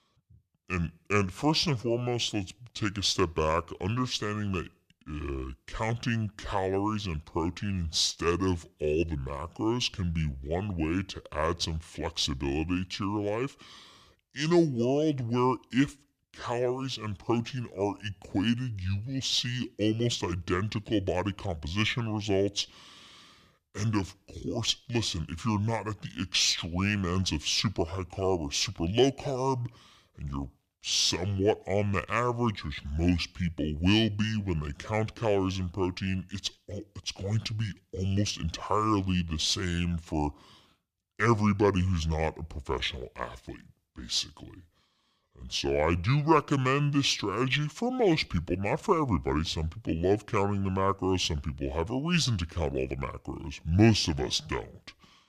and and first and foremost let's take a step back understanding that uh, counting calories and protein instead of all the macros can be one way to add some flexibility to your life in a world where if calories and protein are equated you will see almost identical body composition results and of course listen if you're not at the extreme ends of super high carb or super low carb and you're somewhat on the average which most people will be when they count calories and protein it's all, it's going to be almost entirely the same for everybody who's not a professional athlete basically and so i do recommend this strategy for most people not for everybody some people love counting the macros some people have a reason to count all the macros most of us don't